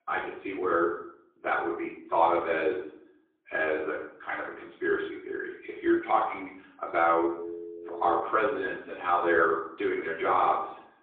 i could see where that would be thought of as as a kind of a conspiracy theory if you're talking about for our presidents and how they're doing their jobs